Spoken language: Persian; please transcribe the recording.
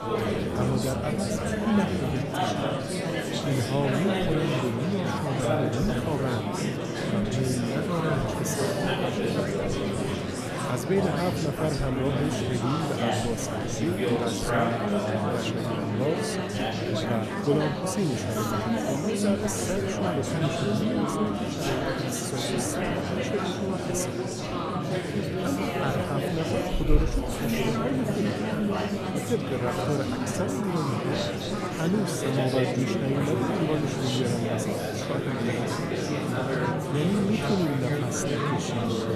اما در عوض بی نهایت تنبل اینها میخورند و می آشامند و می خوابند و میل ندارند که سختی بکشند از بین هفت نفر همراهش هدین به عباس علی بیک قزاق مشهدی عباس، و غلام حسین اشاره میکنه که یه ذره سرشون به تنشون میارزه و تو شرایط حساس و سخت میشه روشون حساب کرد اما هر هفت نفر خدا رو شک اشتهای خوبی دارن و طبق رفتار اکثر ایرانی ها هنوز سماور جوش نیومده لیوانشون رو میارن وسط و چای میل میکنن یعنی میتونیم نفس نکشیم ها